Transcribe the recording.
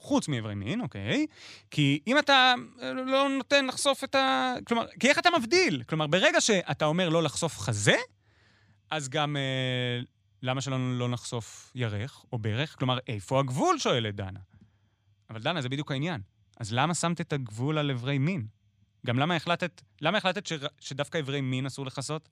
חוץ מאיברי מין, אוקיי? כי אם אתה לא נותן לחשוף את ה... כלומר, כי איך אתה מבדיל? כלומר, ברגע שאתה אומר לא לחשוף חזה, אז גם אה, למה שלא לא נחשוף ירך או ברך? כלומר, איפה הגבול? שואלת דנה. אבל דנה, זה בדיוק העניין. אז למה שמת את הגבול על איברי מין? גם למה החלטת, למה החלטת שדווקא איברי מין אסור לכסות?